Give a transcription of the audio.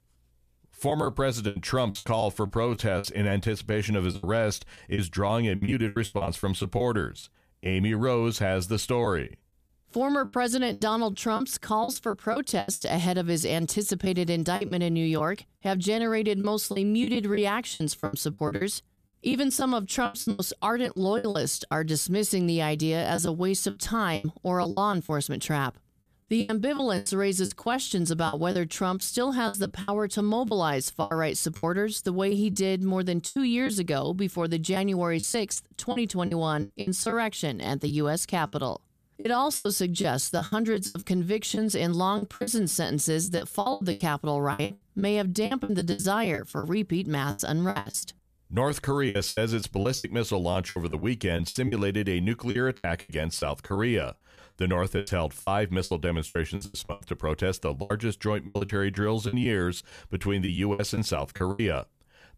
Former President Trump's call for protests in anticipation of his arrest is drawing a muted response from supporters. Amy Rose has the story. Former President Donald Trump's calls for protest ahead of his anticipated indictment in New York have generated mostly muted reactions from supporters. Even some of Trump's most ardent loyalists are dismissing the idea as a waste of time or a law enforcement trap. The ambivalence raises questions about whether Trump still has the power to mobilize far right supporters the way he did more than two years ago before the January 6, 2021, insurrection at the U.S. Capitol. It also suggests the hundreds of convictions and long prison sentences that followed the Capitol riot may have dampened the desire for repeat mass unrest. North Korea says its ballistic missile launch over the weekend simulated a nuclear attack against South Korea. The North has held five missile demonstrations this month to protest the largest joint military drills in years between the U.S. and South Korea.